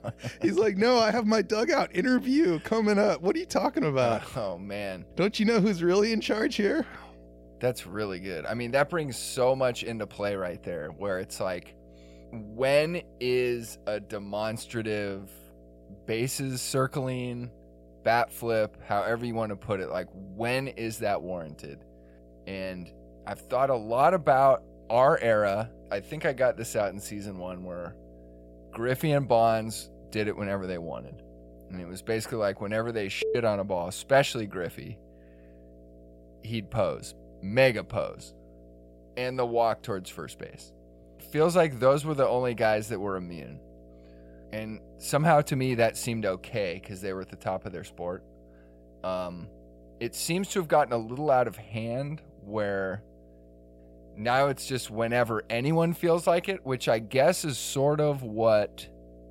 out. He's like, "No, I have my dugout interview coming up. What are you talking about? Oh, oh man, don't you know who's really in charge here?" That's really good. I mean, that brings so much into play right there, where it's like, when is a demonstrative bases circling? bat flip however you want to put it like when is that warranted and i've thought a lot about our era i think i got this out in season one where griffey and bonds did it whenever they wanted and it was basically like whenever they shit on a ball especially griffey he'd pose mega pose and the walk towards first base it feels like those were the only guys that were immune and somehow to me, that seemed okay because they were at the top of their sport. Um, it seems to have gotten a little out of hand where now it's just whenever anyone feels like it, which I guess is sort of what